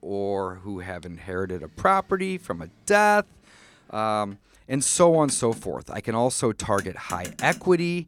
or who have inherited a property from a death um, and so on and so forth. I can also target high equity.